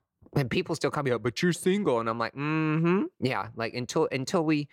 and people still come up? But you're single, and I'm like, mm-hmm. Yeah. Like until until we